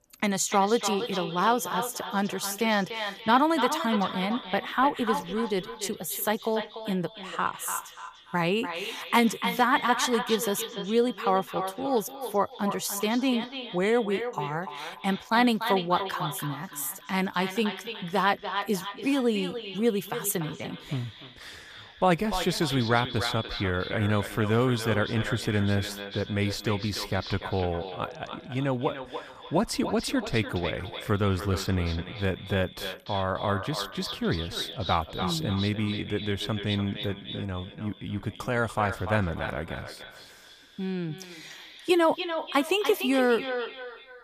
And astrology, it allows us to understand not only the time we're in, but how it is rooted to a cycle in the past. Right. And that actually gives us really powerful tools for understanding where we are and planning for what comes next. And I think that is really, really fascinating. Hmm. Well, I guess just as we wrap this up here, you know, for those that are interested in this that may still be skeptical, you know what? What's your what's your takeaway for those listening that that are are just, just curious about this mm-hmm. and maybe that there's something that you know you you could clarify for them in that I guess, mm. you know I think if you're